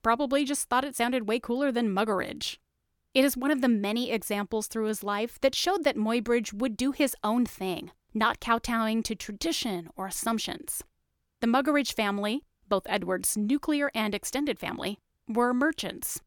probably just thought it sounded way cooler than Muggeridge. It is one of the many examples through his life that showed that Moybridge would do his own thing, not kowtowing to tradition or assumptions. The Muggeridge family, both Edward's nuclear and extended family, were merchants,